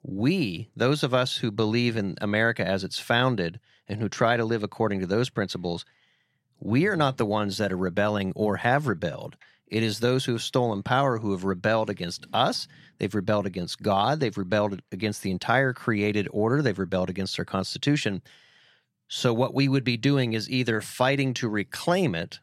we, those of us who believe in America as it's founded and who try to live according to those principles we are not the ones that are rebelling or have rebelled it is those who have stolen power who have rebelled against us they've rebelled against god they've rebelled against the entire created order they've rebelled against their constitution so what we would be doing is either fighting to reclaim it